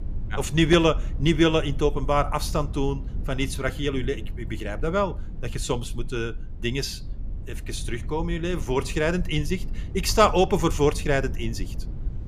Of niet willen, niet willen in het openbaar afstand doen van iets fragiel leven. Ik, ik begrijp dat wel, dat je soms moet de dingen moet terugkomen in je leven. Voortschrijdend inzicht. Ik sta open voor voortschrijdend inzicht.